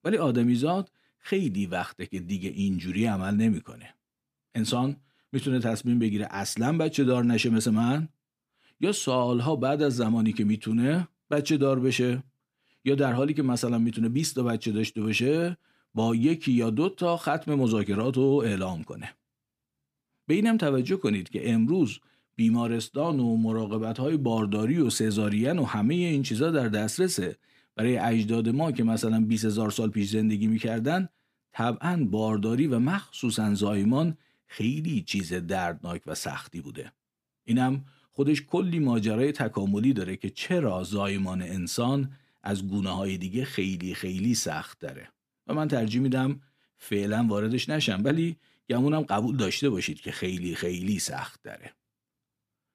ولی آدمیزاد خیلی وقته که دیگه اینجوری عمل نمیکنه انسان میتونه تصمیم بگیره اصلا بچه دار نشه مثل من یا سالها بعد از زمانی که میتونه بچه دار بشه یا در حالی که مثلا میتونه 20 تا بچه داشته باشه با یکی یا دو تا ختم مذاکرات رو اعلام کنه به اینم توجه کنید که امروز بیمارستان و مراقبت های بارداری و سزارین و همه این چیزا در دسترسه برای اجداد ما که مثلا 20 سال پیش زندگی میکردن طبعا بارداری و مخصوصا زایمان خیلی چیز دردناک و سختی بوده اینم خودش کلی ماجرای تکاملی داره که چرا زایمان انسان از گونه های دیگه خیلی خیلی سخت داره و من ترجیح میدم فعلا واردش نشم ولی گمونم قبول داشته باشید که خیلی خیلی سخت داره